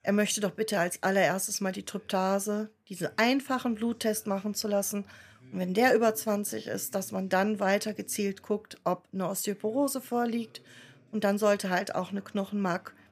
er möchte doch bitte als allererstes mal die Tryptase, diesen einfachen Bluttest machen zu lassen. Und wenn der über 20 ist, dass man dann weiter gezielt guckt, ob eine Osteoporose vorliegt. Und dann sollte halt auch eine